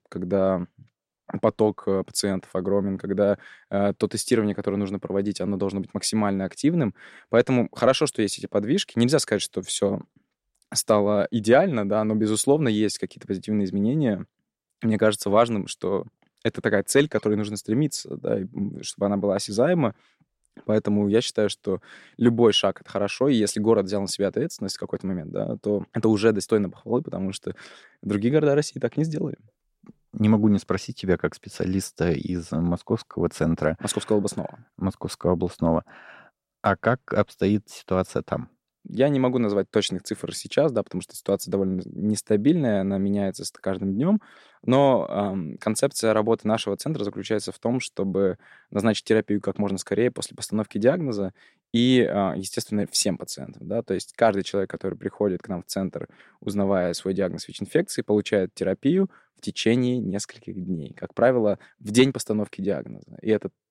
когда поток пациентов огромен, когда э, то тестирование, которое нужно проводить, оно должно быть максимально активным. Поэтому хорошо, что есть эти подвижки. Нельзя сказать, что все стало идеально, да, но безусловно есть какие-то позитивные изменения. Мне кажется важным, что это такая цель, к которой нужно стремиться, да, чтобы она была осязаема. Поэтому я считаю, что любой шаг это хорошо. И если город взял на себя ответственность в какой-то момент, да, то это уже достойно похвалы, потому что другие города России так не сделали. Не могу не спросить тебя, как специалиста из московского центра. Московского областного. Московского областного. А как обстоит ситуация там? Я не могу назвать точных цифр сейчас, да, потому что ситуация довольно нестабильная, она меняется с каждым днем. Но э, концепция работы нашего центра заключается в том, чтобы назначить терапию как можно скорее после постановки диагноза и, э, естественно, всем пациентам, да, то есть каждый человек, который приходит к нам в центр, узнавая свой диагноз, вич-инфекции, получает терапию в течение нескольких дней, как правило, в день постановки диагноза. И это